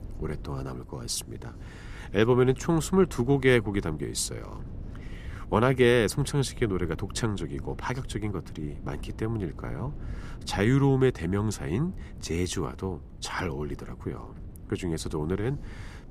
오랫동안 남을 것 같습니다. 앨범에는 총 22곡의 곡이 담겨 있어요. 워낙에 송창식의 노래가 독창적이고 파격적인 것들이 많기 때문일까요? 자유로움의 대명사인 재즈와도 잘 어울리더라고요. 그 중에서도 오늘은